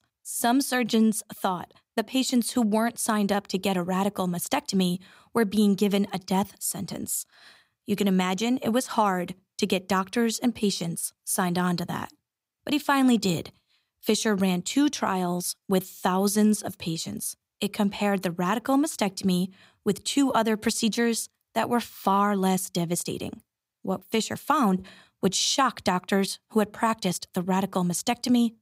Some surgeons thought the patients who weren't signed up to get a radical mastectomy were being given a death sentence. You can imagine it was hard. To get doctors and patients signed on to that. But he finally did. Fisher ran two trials with thousands of patients. It compared the radical mastectomy with two other procedures that were far less devastating. What Fisher found would shock doctors who had practiced the radical mastectomy